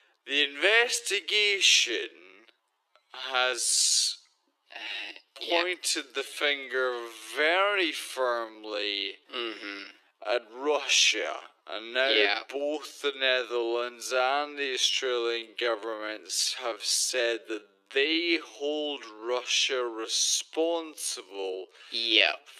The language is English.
The investigation has. Pointed yep. the finger very firmly mm-hmm. at Russia, and now yep. both the Netherlands and the Australian governments have said that they hold Russia responsible yep.